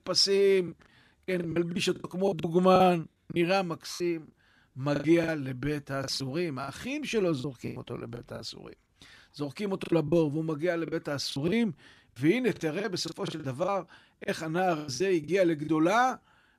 פסים, כן, מלביש אותו כמו דוגמן, נראה מקסים, מגיע לבית האסורים. האחים שלו זורקים אותו לבית האסורים. זורקים אותו לבור והוא מגיע לבית האסורים, והנה, תראה בסופו של דבר איך הנער הזה הגיע לגדולה